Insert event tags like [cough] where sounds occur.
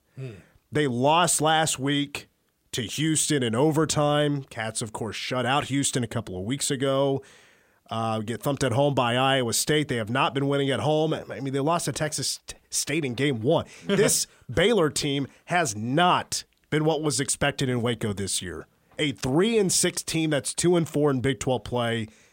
They lost last week to Houston in overtime. Cats, of course, shut out Houston a couple of weeks ago. Uh, get thumped at home by Iowa State. They have not been winning at home. I mean, they lost to Texas t- State in game one. This [laughs] Baylor team has not been what was expected in Waco this year. A three and six team that's two and four in Big Twelve play.